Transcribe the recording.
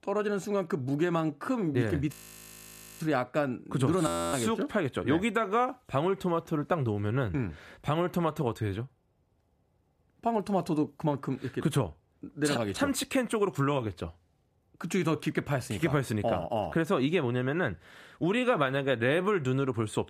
순간 그 무게만큼 이렇게 네. 밑으로 약간 그쵸. 늘어나겠죠. 쑥 파겠죠. 네. 여기다가 방울 토마토를 딱놓으면은 음. 방울 토마토가 어떻게죠? 되 방울 토마토도 그만큼 이렇게 그쵸. 내려가겠죠. 차, 참치캔 쪽으로 굴러가겠죠. 그쪽이 더 깊게 파였으니까 깊게 파했으니까. 어, 어. 그래서 이게 뭐냐면은 우리가 만약에 랩을 눈으로 볼수